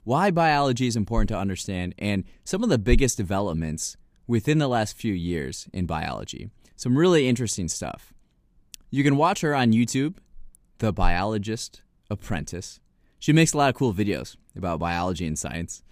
why biology is important to understand, and some of the biggest developments within the last few years in biology. Some really interesting stuff you can watch her on youtube the biologist apprentice she makes a lot of cool videos about biology and science